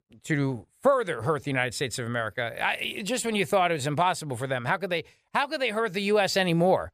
to further hurt the United States of America I, just when you thought it was impossible for them how could they How could they hurt the u s anymore